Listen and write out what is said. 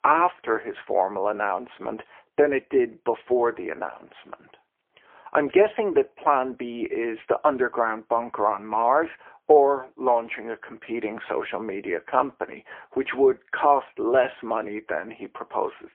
after his formal announcement than it did before the announcement. I'm guessing that Plan B is the underground bunker on Mars. Or launching a competing social media company, which would cost less money than he proposes